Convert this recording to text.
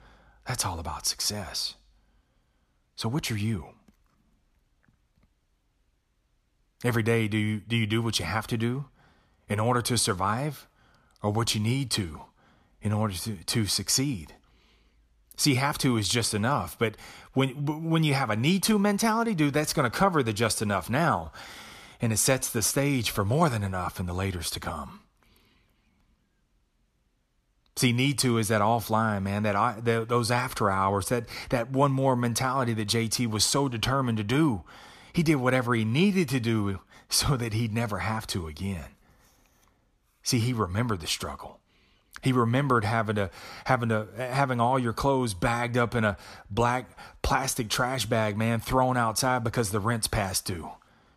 that's all about success so which are you Every day, do you, do you do what you have to do, in order to survive, or what you need to, in order to, to succeed? See, have to is just enough, but when when you have a need to mentality, dude, that's going to cover the just enough now, and it sets the stage for more than enough in the later's to come. See, need to is that offline man, that I, the, those after hours, that, that one more mentality that J T was so determined to do. He did whatever he needed to do so that he'd never have to again. See, he remembered the struggle. He remembered having, to, having, to, having all your clothes bagged up in a black plastic trash bag, man, thrown outside because the rents passed due.